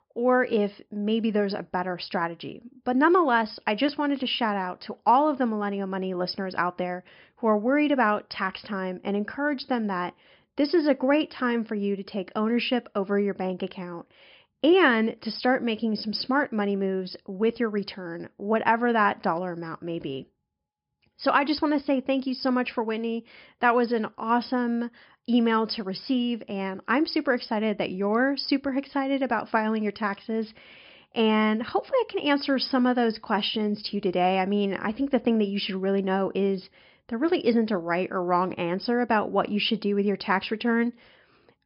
Or if maybe there's a better strategy. But nonetheless, I just wanted to shout out to all of the Millennial Money listeners out there who are worried about tax time and encourage them that this is a great time for you to take ownership over your bank account and to start making some smart money moves with your return, whatever that dollar amount may be. So, I just want to say thank you so much for Whitney. That was an awesome email to receive. And I'm super excited that you're super excited about filing your taxes. And hopefully, I can answer some of those questions to you today. I mean, I think the thing that you should really know is there really isn't a right or wrong answer about what you should do with your tax return.